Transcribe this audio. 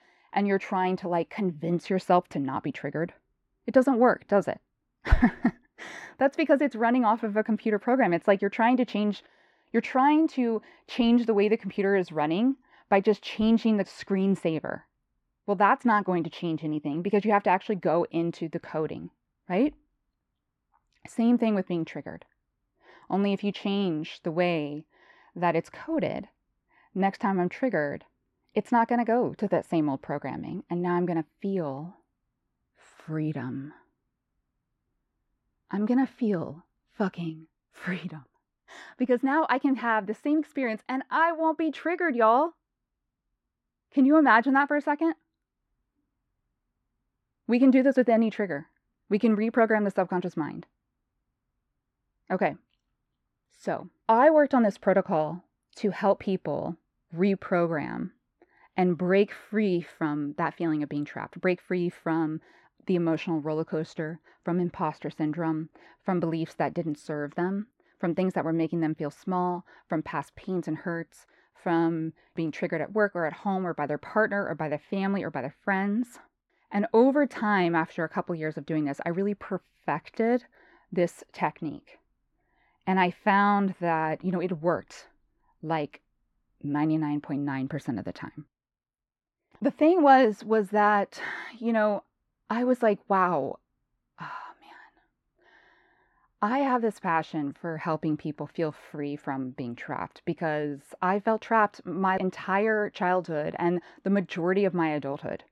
and you're trying to like convince yourself to not be triggered? It doesn't work, does it? that's because it's running off of a computer program. It's like you're trying to change, you're trying to change the way the computer is running by just changing the screensaver. Well, that's not going to change anything because you have to actually go into the coding, right? Same thing with being triggered. Only if you change the way that it's coded, next time I'm triggered, it's not going to go to that same old programming. And now I'm going to feel freedom. I'm going to feel fucking freedom. Because now I can have the same experience and I won't be triggered, y'all. Can you imagine that for a second? We can do this with any trigger, we can reprogram the subconscious mind. Okay. So, I worked on this protocol to help people reprogram and break free from that feeling of being trapped, break free from the emotional roller coaster, from imposter syndrome, from beliefs that didn't serve them, from things that were making them feel small, from past pains and hurts, from being triggered at work or at home or by their partner or by their family or by their friends. And over time, after a couple years of doing this, I really perfected this technique. And I found that, you know, it worked like 99.9% of the time. The thing was, was that, you know, I was like, wow, oh man. I have this passion for helping people feel free from being trapped because I felt trapped my entire childhood and the majority of my adulthood.